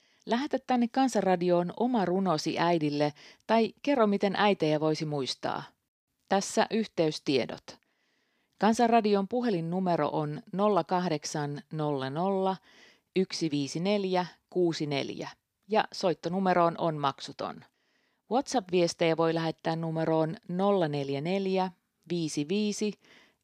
Lähetä tänne kansaradioon oma runosi äidille tai kerro, miten äitejä voisi muistaa. Tässä yhteystiedot. Kansaradion puhelinnumero on 0800 154 64. Ja soittonumero on maksuton. WhatsApp-viestejä voi lähettää numeroon 044 55